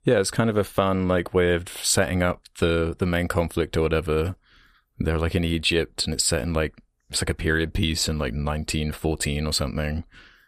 Yeah, it's kind of a fun like way of setting up the the main conflict or whatever. They're like in Egypt, and it's set in like it's like a period piece in like 1914 or something.